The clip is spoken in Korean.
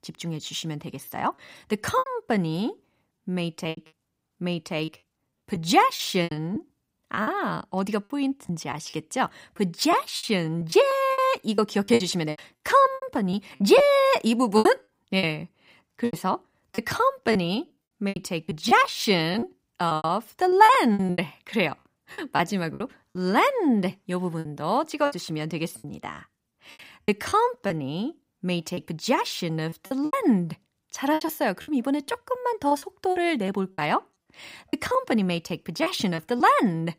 집중해 주시면 되겠어요. The company may take may take possession 아, 어디가 포인트인지 아시겠죠? possession. 제 yeah! 이거 기억해 주시면 돼요. company. 제이 yeah! 부분. 예. 그래서 the company may take possession of the land. 그래요. 마지막으로 land. 이 부분도 찍어 주시면 되겠습니다. the company may take possession of the land. 잘하셨어요. 그럼 이번에 조금만 더 속도를 내 볼까요? the company may take possession of the land.